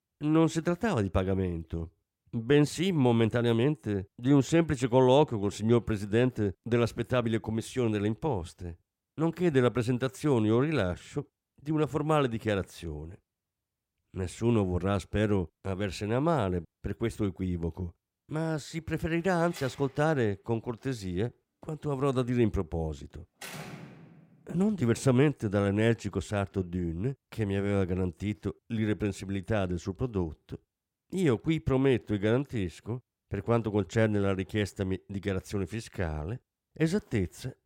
non si trattava di pagamento, bensì momentaneamente di un semplice colloquio col signor Presidente dell'aspettabile Commissione delle Imposte, nonché della presentazione o rilascio di una formale dichiarazione. Nessuno vorrà, spero, aversene a male per questo equivoco, ma si preferirà anzi ascoltare con cortesia quanto avrò da dire in proposito. Non diversamente dall'energico sarto Dunn, che mi aveva garantito l'irreprensibilità del suo prodotto, io qui prometto e garantisco, per quanto concerne la richiesta di dichiarazione fiscale, esattezza